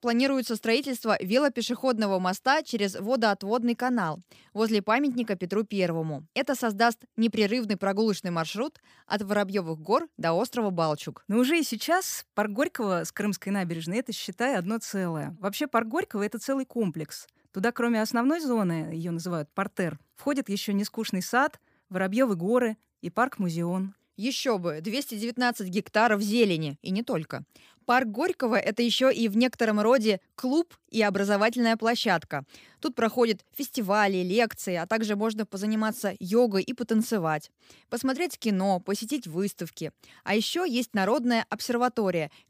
строительство велопешеходного моста через водоотводный канал возле памятника Петру Первому. Это создаст непрерывный прогулочный маршрут от Воробьевых гор до острова Балчук. Но уже и сейчас парк Горького с Крымской набережной – это, считай, одно целое. Вообще парк Горького – это целый комплекс. Туда, кроме основной зоны, ее называют партер, входит еще нескучный сад, Воробьевы горы и парк-музеон. Еще бы 219 гектаров зелени и не только. Парк Горького ⁇ это еще и в некотором роде клуб и образовательная площадка. Тут проходят фестивали, лекции, а также можно позаниматься йогой и потанцевать. Посмотреть кино, посетить выставки. А еще есть Народная обсерватория,